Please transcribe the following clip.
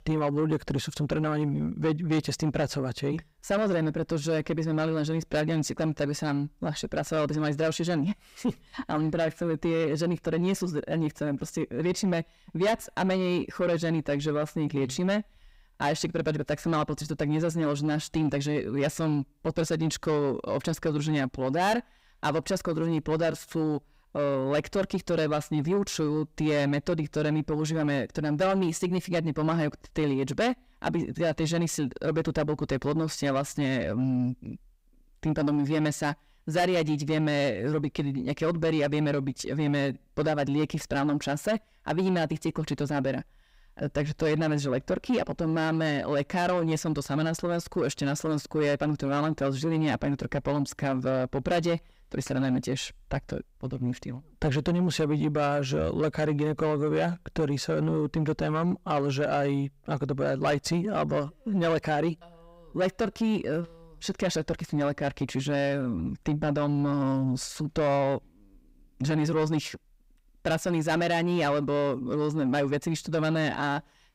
tým, alebo ľudia, ktorí sú v tom trénovaní, vie, viete s tým pracovať, hej? Samozrejme, pretože keby sme mali len ženy s pravdivými cyklami, tak by sa nám ľahšie pracovalo, aby sme mali zdravšie ženy. ale my práve chceli tie ženy, ktoré nie sú zdravé, nechceme, proste liečíme viac a menej chore ženy, takže vlastne ich liečíme. A ešte k prepáčku, tak som mala pocit, že to tak nezaznelo, že náš tým, takže ja som podpredsedničkou občianskeho druženia Plodár a v občianskom druženie Plodár sú lektorky, ktoré vlastne vyučujú tie metódy, ktoré my používame, ktoré nám veľmi signifikantne pomáhajú k tej liečbe, aby teda tie ženy si robia tú tabulku tej plodnosti a vlastne tým pádom my vieme sa zariadiť, vieme robiť kedy nejaké odbery a vieme, robiť, vieme podávať lieky v správnom čase a vidíme na tých cykloch, či to zábera. Takže to je jedna vec, že lektorky a potom máme lekárov, nie som to sama na Slovensku, ešte na Slovensku je aj pán doktor Valentel z Žiline a pani doktorka Polomská v Poprade, ktorí sa renujeme tiež takto podobným štýlom. Takže to nemusia byť iba až lekári, ginekológovia, ktorí sa venujú týmto témam, ale že aj, ako to povedať, lajci alebo nelekári. Lektorky, všetky až lektorky sú nelekárky, čiže tým pádom sú to ženy z rôznych pracovných zameraní alebo rôzne majú veci vyštudované a